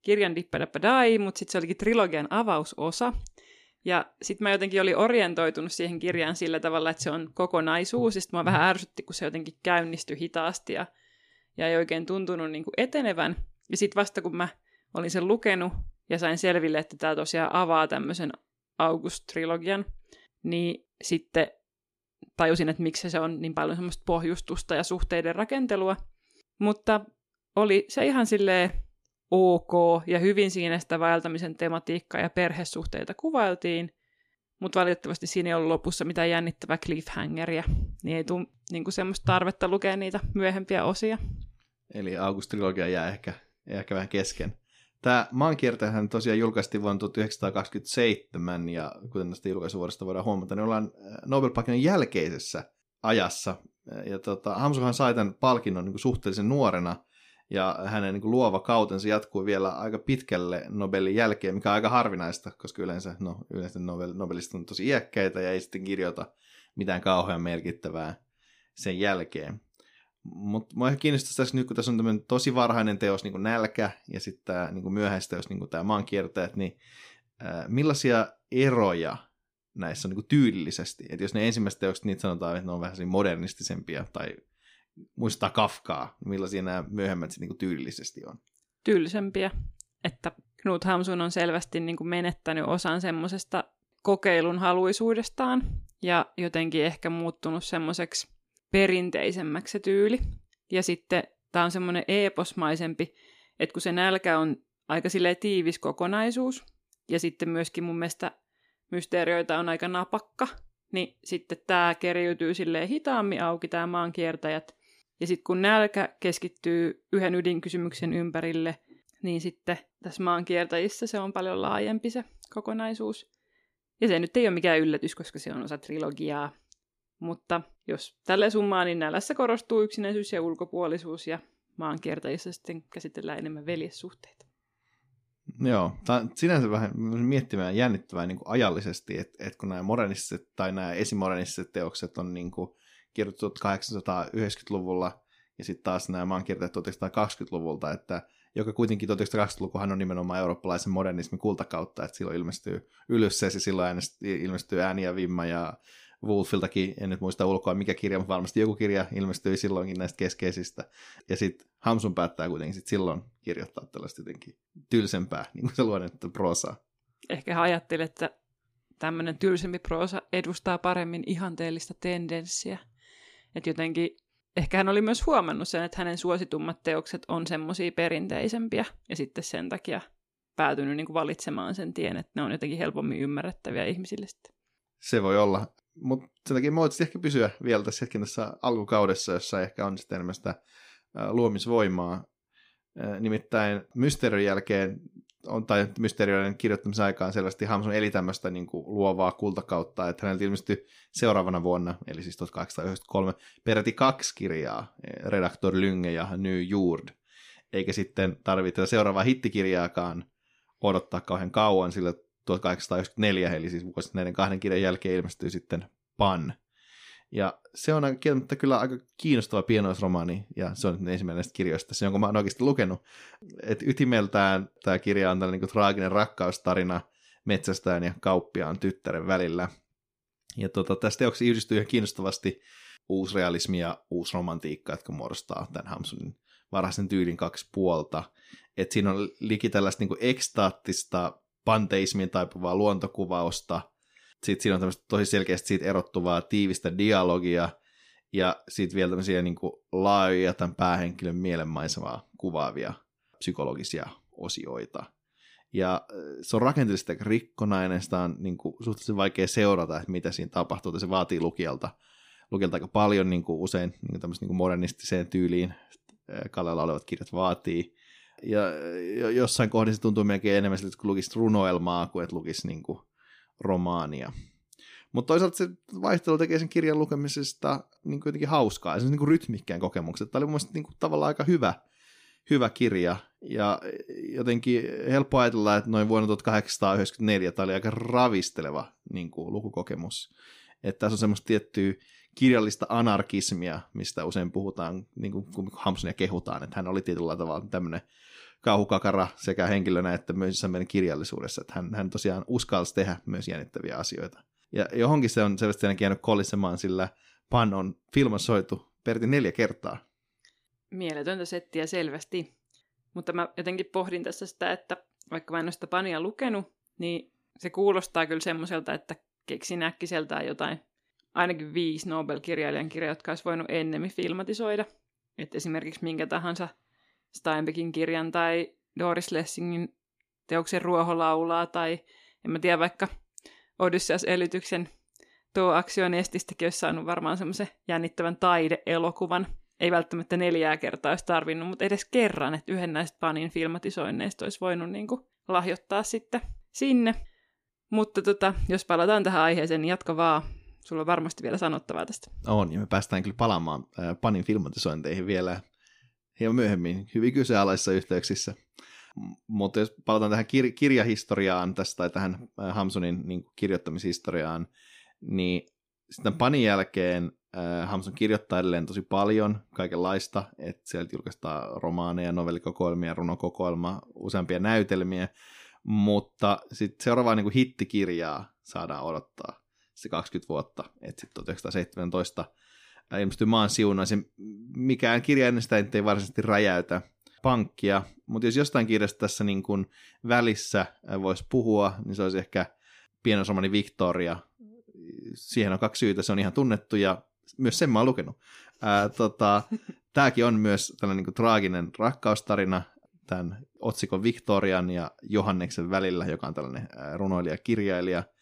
kirjan dippadapadai, mutta sitten se olikin trilogian avausosa, ja sitten mä jotenkin olin orientoitunut siihen kirjaan sillä tavalla, että se on kokonaisuus, ja sitten vähän ärsytti, kun se jotenkin käynnistyi hitaasti ja, ja ei oikein tuntunut niin kuin etenevän. Ja sitten vasta kun mä olin sen lukenut ja sain selville, että tämä tosiaan avaa tämmöisen August-trilogian, niin sitten tajusin, että miksi se on niin paljon semmoista pohjustusta ja suhteiden rakentelua. Mutta oli se ihan silleen, ok ja hyvin siinä sitä vaeltamisen tematiikkaa ja perhesuhteita kuvailtiin, mutta valitettavasti siinä ei ollut lopussa mitään jännittävää cliffhangeria, niin ei tule niin sellaista tarvetta lukea niitä myöhempiä osia. Eli August Trilogia jää ehkä, ehkä, vähän kesken. Tämä maankiertähän tosiaan julkaistiin vuonna 1927, ja kuten näistä julkaisuvuodesta voidaan huomata, niin ollaan nobel jälkeisessä ajassa. Ja tota, Hamsunghan sai tämän palkinnon niin suhteellisen nuorena, ja hänen niin kuin, luova kautensa jatkuu vielä aika pitkälle Nobelin jälkeen, mikä on aika harvinaista, koska yleensä, no, yleensä Nobel, Nobelist on tosi iäkkäitä ja ei sitten kirjoita mitään kauhean merkittävää sen jälkeen. Mutta mä tässä nyt, kun tässä on tosi varhainen teos, niin nälkä ja sitten niin myöhäistä, jos niin tämä maan kiertää, niin, millaisia eroja näissä niin tyylillisesti? Jos ne ensimmäiset teokset, niitä sanotaan, että ne on vähän niin modernistisempia. tai muista kafkaa, millaisia nämä myöhemmät niin tyylisesti on. Tyylisempiä. Että Knut Hamsun on selvästi niin kuin menettänyt osan semmoisesta kokeilun haluisuudestaan ja jotenkin ehkä muuttunut semmoiseksi perinteisemmäksi se tyyli. Ja sitten tämä on semmoinen eeposmaisempi, että kun se nälkä on aika tiivis kokonaisuus ja sitten myöskin mun mielestä mysteerioita on aika napakka, niin sitten tämä kerjyytyy hitaammin auki, tämä maankiertäjät, ja sitten kun nälkä keskittyy yhden ydinkysymyksen ympärille, niin sitten tässä maankiertäjissä se on paljon laajempi se kokonaisuus. Ja se nyt ei ole mikään yllätys, koska se on osa trilogiaa. Mutta jos tälle summaa, niin nälässä korostuu yksinäisyys ja ulkopuolisuus, ja maankiertäjissä sitten käsitellään enemmän veljesuhteita. Joo, tämä on sinänsä vähän miettimään jännittävää niin ajallisesti, että, et kun nämä modernistiset tai nämä teokset on niin kuin kirjoitettu 1890-luvulla ja sitten taas nämä maan 1920-luvulta, että joka kuitenkin 1920-lukuhan on nimenomaan eurooppalaisen modernismin kultakautta, että silloin ilmestyy ylös ja silloin ilmestyy ääni ja vimma, ja Wolfiltakin, en nyt muista ulkoa mikä kirja, mutta varmasti joku kirja ilmestyi silloinkin näistä keskeisistä, ja sitten Hamsun päättää kuitenkin sit silloin kirjoittaa tällaista jotenkin tylsempää, niin kuin se luo prosaa. Ehkä hän ajatteli, että tämmöinen tylsempi prosa edustaa paremmin ihanteellista tendenssiä. Että jotenkin ehkä hän oli myös huomannut sen, että hänen suositummat teokset on semmoisia perinteisempiä ja sitten sen takia päätynyt niin kuin valitsemaan sen tien, että ne on jotenkin helpommin ymmärrettäviä ihmisille sitten. Se voi olla, mutta sen takia mä ehkä pysyä vielä tässä tässä alkukaudessa, jossa ehkä on sitten enemmän sitä luomisvoimaa, nimittäin Mysterion jälkeen. On, tai mysteriöiden kirjoittamisen aikaan selvästi Hamson eli tämmöistä niin kuin, luovaa kultakautta, että häneltä ilmestyi seuraavana vuonna, eli siis 1893, peräti kaksi kirjaa, Redaktor Lynge ja New York, eikä sitten tarvitse seuraavaa hittikirjaakaan odottaa kauhean kauan, sillä 1894, eli siis näiden kahden kirjan jälkeen ilmestyy sitten Pan. Ja se on kyllä aika kiinnostava pienoisromaani, ja se on ensimmäinen näistä kirjoista, se jonka mä oikeasti lukenut. Et ytimeltään tämä kirja on tällainen niin kuin, traaginen rakkaustarina metsästään ja kauppiaan tyttären välillä. Ja tuota, tässä teoksi yhdistyy ihan kiinnostavasti uusi realismi ja uusi romantiikka, jotka muodostaa tämän Hamsunin varhaisen tyylin kaksi puolta. Et siinä on liki tällaista niin kuin ekstaattista panteismin taipuvaa luontokuvausta, sitten siinä on tosi selkeästi siitä erottuvaa tiivistä dialogia ja sitten vielä tämmöisiä niin kuin laajia, tämän päähenkilön mielenmaisemaa kuvaavia psykologisia osioita. Ja se on rakenteellisesti rikkonainen, että on niin suhteellisen vaikea seurata, että mitä siinä tapahtuu, että se vaatii lukijalta, lukijalta aika paljon, niin kuin usein niin kuin tämmöiseen niin kuin modernistiseen tyyliin Kallella olevat kirjat vaatii. Ja jossain kohdassa se tuntuu melkein enemmän, että lukisi runoelmaa, kun et niin kuin että lukisi romaania. Mutta toisaalta se vaihtelu tekee sen kirjan lukemisesta niin jotenkin hauskaa esimerkiksi se on niin kuin rytmikkään kokemukset. Tämä oli mielestäni niin kuin tavallaan aika hyvä, hyvä kirja ja jotenkin helppo ajatella, että noin vuonna 1894 tämä oli aika ravisteleva niin kuin lukukokemus. Että tässä on semmoista tiettyä kirjallista anarkismia, mistä usein puhutaan, niin kuin Hamsonia kehutaan, että hän oli tietyllä tavalla tämmöinen kauhukakara sekä henkilönä että myös jossain meidän kirjallisuudessa. Että hän, hän, tosiaan uskalsi tehdä myös jännittäviä asioita. Ja johonkin se on selvästi jäänyt kolisemaan, sillä Pan on filmasoitu perti neljä kertaa. Mieletöntä settiä selvästi. Mutta mä jotenkin pohdin tässä sitä, että vaikka mä en ole sitä Pania lukenut, niin se kuulostaa kyllä semmoiselta, että keksin äkkiseltään jotain. Ainakin viisi Nobel-kirjailijan jotka olisi voinut ennemmin filmatisoida. Että esimerkiksi minkä tahansa Steinbeckin kirjan tai Doris Lessingin teoksen ruoholaulaa tai en mä tiedä vaikka Odysseus elityksen tuo aksioon estistäkin olisi saanut varmaan semmoisen jännittävän taideelokuvan. Ei välttämättä neljää kertaa olisi tarvinnut, mutta edes kerran, että yhden näistä panin filmatisoinneista olisi voinut niin lahjoittaa sitten sinne. Mutta tota, jos palataan tähän aiheeseen, niin jatka vaan. Sulla on varmasti vielä sanottavaa tästä. On, ja me päästään kyllä palaamaan panin filmatisointeihin vielä hieman myöhemmin, hyvin kyseenalaisissa yhteyksissä. Mutta jos palataan tähän kir- kirjahistoriaan tästä, tai tähän Hamsonin niin, kirjoittamishistoriaan, niin sitten panin jälkeen Hamson kirjoittaa edelleen tosi paljon kaikenlaista, että sieltä julkaistaan romaaneja, novellikokoelmia, runokokoelma, useampia näytelmiä, mutta sitten seuraavaa niin hittikirjaa saadaan odottaa se 20 vuotta, että sitten 1917 ilmestyy maan siunaus, mikään kirja sitä ei varsinaisesti räjäytä pankkia. Mutta jos jostain kirjasta tässä niin kuin välissä voisi puhua, niin se olisi ehkä pienosomani Victoria. Siihen on kaksi syytä, se on ihan tunnettu ja myös sen mä oon lukenut. Tääkin on myös tällainen traaginen rakkaustarina, tämän otsikon Victorian ja Johanneksen välillä, joka on tällainen runoilija kirjailija.